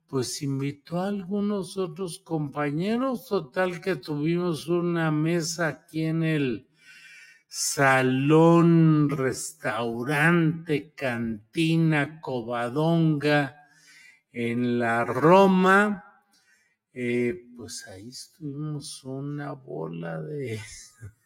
pues invitó a algunos otros compañeros. Total que tuvimos una mesa aquí en el salón, restaurante, cantina, Covadonga, en la Roma. Eh, pues ahí estuvimos una bola de,